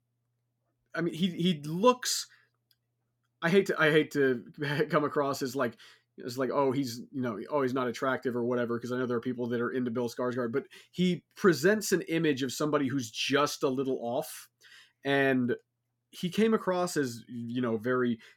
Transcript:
I mean he he looks I hate to I hate to come across as like it's like oh he's you know oh he's not attractive or whatever because I know there are people that are into Bill Skarsgård but he presents an image of somebody who's just a little off and he came across as you know very